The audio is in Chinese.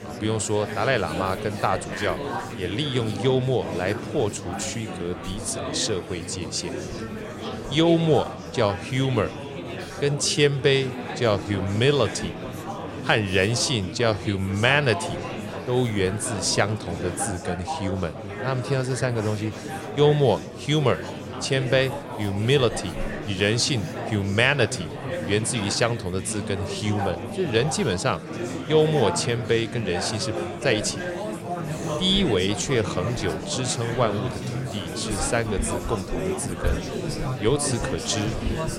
啊。不用说，达赖喇嘛跟大主教也利用幽默来破除区隔彼此的社会界限。幽默叫 humor，跟谦卑叫 humility，和人性叫 humanity，都源自相同的字跟 human。他们听到这三个东西，幽默 humor。”谦卑 （humility） 与人性 （humanity） 源自于相同的字根 “human”，所以人基本上幽默、谦卑跟人性是在一起的。低维却恒久支撑万物的土地是三个字共同的字根，由此可知